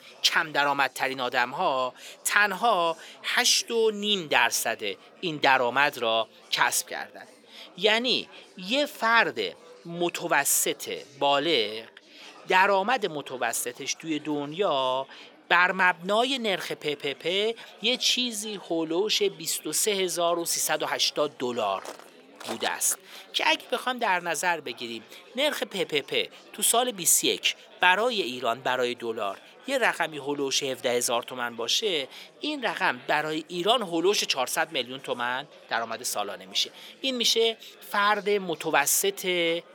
کم درآمدترین آدم ها تنها 8 درصد این درآمد را کسب کردند یعنی یه فرد متوسط بالغ درآمد متوسطش توی دنیا بر مبنای نرخ پپپه یه چیزی هولوش 23380 دلار بوده است که اگه بخوام در نظر بگیریم نرخ پپپه تو سال 21 برای ایران برای دلار یه رقمی هولوش 17000 تومان باشه این رقم برای ایران هولوش 400 میلیون تومان درآمد سالانه میشه این میشه فرد متوسط